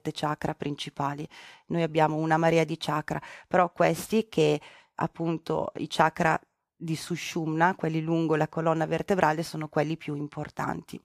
chakra principali, noi abbiamo una marea di chakra, però questi che appunto i chakra di sushumna, quelli lungo la colonna vertebrale sono quelli più importanti.